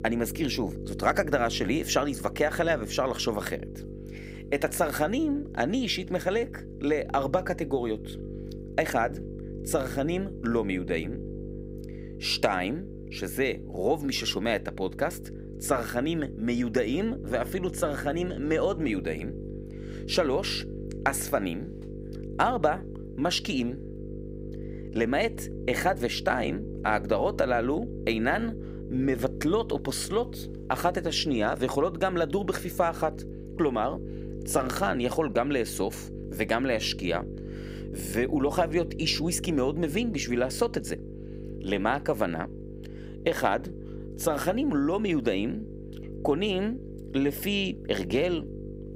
אני מזכיר שוב, זאת רק הגדרה שלי, אפשר להתווכח עליה ואפשר לחשוב אחרת. את הצרכנים אני אישית מחלק לארבע קטגוריות. אחד, צרכנים לא מיודעים. שתיים, שזה רוב מי ששומע את הפודקאסט, צרכנים מיודעים ואפילו צרכנים מאוד מיודעים. שלוש, אספנים, ארבע, משקיעים. למעט אחד ושתיים, ההגדרות הללו אינן מבטלות או פוסלות אחת את השנייה ויכולות גם לדור בכפיפה אחת. כלומר, צרכן יכול גם לאסוף וגם להשקיע והוא לא חייב להיות איש וויסקי מאוד מבין בשביל לעשות את זה. למה הכוונה? אחד, צרכנים לא מיודעים קונים לפי הרגל